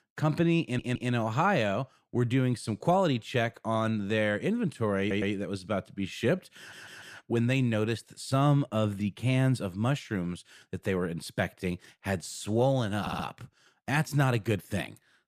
Company in Ohio were doing some quality check on their inventory that was about to be shipped when they noticed that some of the cans of mushrooms that they were inspecting had swollen up. That's not a good thing.